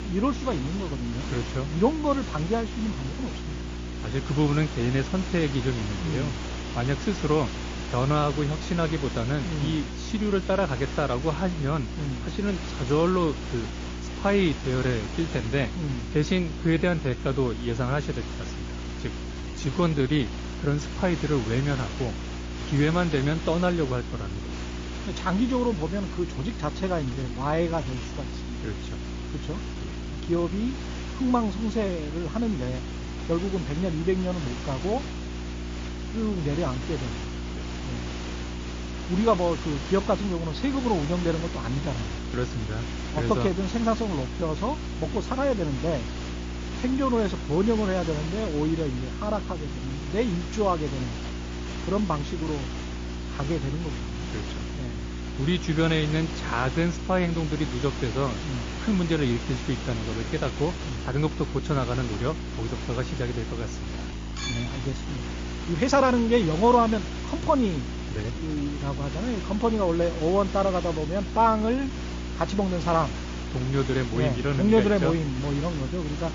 이럴 수가 있는 거거든요. 그렇죠. 이런 거를 방지할 수 있는 방법은 없습니까? 사실 그 부분은 개인의 선택이 좀 있는데요 음. 만약 스스로 변화하고 혁신하기보다는 음. 이 시류를 따라가겠다라고 하면 음. 사실은 저절로 그 스파이 대열에 낄 텐데 음. 대신 그에 대한 대가도 예상을 하셔야 될것 같습니다 즉 직원들이 그런 스파이들을 외면하고 기회만 되면 떠나려고 할 거라는 거죠 장기적으로 보면 그 조직 자체가 이제 와해가 될 수가 있습니다 그렇죠 그렇죠 예 기업이 흑망성세를 하는데 결국은 100년, 200년을 못 가고 쭉 내려앉게 되는. 네. 예. 우리가 뭐그 기업 같은 경우는 세금으로 운영되는 것도 아니잖아요. 그렇습니다. 그래서... 어떻게든 생산성을 높여서 먹고 예. 살아야 되는데 생존을 해서 번영을 해야 되는데 오히려 이제 하락하게 되는, 내 일조하게 되는 그런 방식으로 가게 되는 거군요. 그렇죠. 예. 우리 주변에 있는 작은 스파이 행동들이 누적돼서 음. 큰 문제를 일으킬 수 있다는 걸를 깨닫고 음. 작은 것부터 고쳐나가는 노력 거기서부터가 시작이 될것 같습니다. 네, 예, 알겠습니다. 이 회사라는 게 영어로 하면 컴퍼니라고 네. 하잖아요. 컴퍼니가 원래 어원 따라가다 보면 빵을 같이 먹는 사람, 동료들의 모임 예. 이런 거죠. 동료들의 의미가 있죠? 모임 뭐 이런 거죠. 그러니까